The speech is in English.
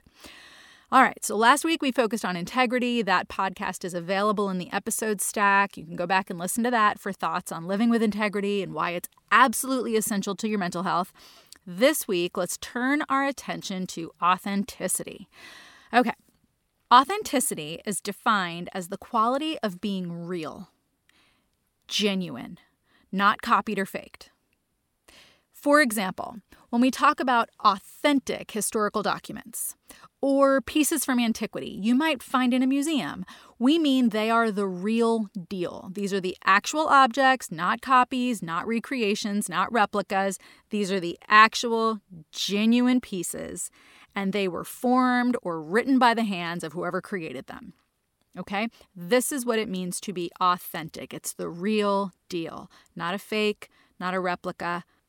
All right. So, last week we focused on integrity. That podcast is available in the episode stack. You can go back and listen to that for thoughts on living with integrity and why it's absolutely essential to your mental health. This week, let's turn our attention to authenticity. Okay, authenticity is defined as the quality of being real, genuine, not copied or faked. For example, when we talk about authentic historical documents or pieces from antiquity, you might find in a museum, we mean they are the real deal. These are the actual objects, not copies, not recreations, not replicas. These are the actual genuine pieces, and they were formed or written by the hands of whoever created them. Okay? This is what it means to be authentic. It's the real deal, not a fake, not a replica.